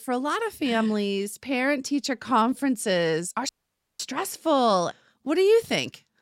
for a lot of families, parent teacher conferences are stressful. What do you think?